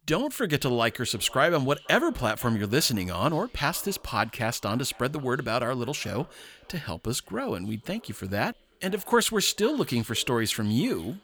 don't forget to like or subscribe on whatever platform you're listening on, or pass this podcast on to spread the word about our little show to help us grow. And we'd thank you for that. And of course, we're still looking for stories from you,